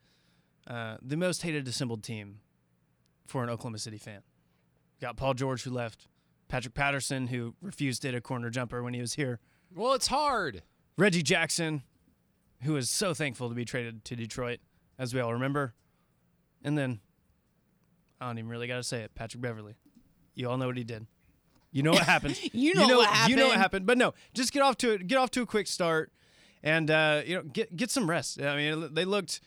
uh, the most hated assembled team for an Oklahoma City fan. We've got Paul George who left. Patrick Patterson who refused to hit a corner jumper when he was here. Well, it's hard. Reggie Jackson, who is so thankful to be traded to Detroit. As we all remember, and then I don't even really got to say it. Patrick Beverly, you all know what he did. You know what happened. you, know you know what you happened. You know what happened. But no, just get off to it. Get off to a quick start, and uh, you know, get get some rest. I mean, they looked